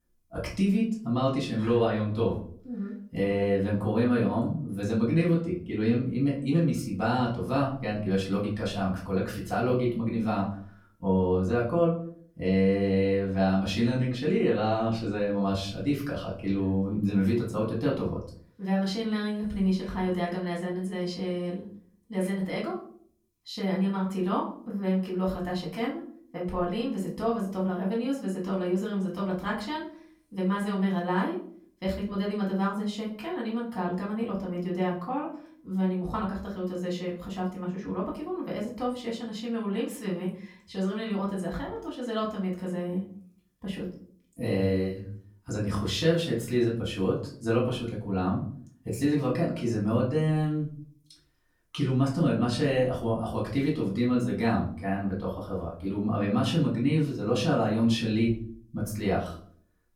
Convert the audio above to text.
אקטיבית אמרתי שהם לא רעיון טוב. Mm-hmm. אה, והם קורים היום, וזה מגניב אותי. כאילו, אם, אם הם מסיבה טובה, כן, כאילו יש לוגיקה שם, כולל קפיצה לוגית מגניבה, או זה הכל, אה, והמשין-לאנינג שלי הראה שזה ממש עדיף ככה, כאילו, אם זה מביא תוצאות יותר טובות. והמשין-לאנינג הפנימי שלך יודע גם לאזן את זה, של... לאזן את האגו? שאני אמרתי לא, והם קיבלו החלטה שכן, והם פועלים, וזה טוב, וזה טוב ל-revenues, וזה טוב ליוזרים, וזה טוב לטרקשן, ומה זה אומר עליי, ואיך להתמודד עם הדבר הזה שכן, אני מנכ״ל, גם אני לא תמיד יודע הכל, ואני מוכן לקחת אחריות על זה שחשבתי משהו שהוא לא בכיוון, ואיזה טוב שיש אנשים מעולים סביבי, שעוזרים לי לראות את זה אחרת, או שזה לא תמיד כזה פשוט. אז אני חושב שאצלי זה פשוט, זה לא פשוט לכולם. אצלי זה כבר כן, כי זה מאוד... כאילו, מה זאת אומרת, מה שאנחנו אקטיבית עובדים על זה גם, כן, בתוך החברה. כאילו, הרי מה שמגניב זה לא שהרעיון שלי מצליח,